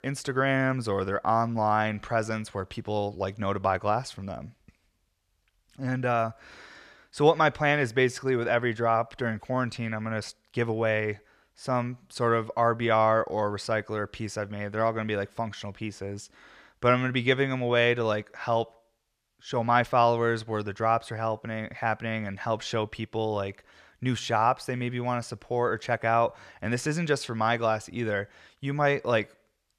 instagrams or their online presence where people like know to buy glass from them and, uh, so what my plan is basically with every drop during quarantine, I'm going to give away some sort of RBR or recycler piece. I've made, they're all going to be like functional pieces, but I'm going to be giving them away to like help show my followers where the drops are helping happening and help show people like new shops. They maybe want to support or check out. And this isn't just for my glass either. You might like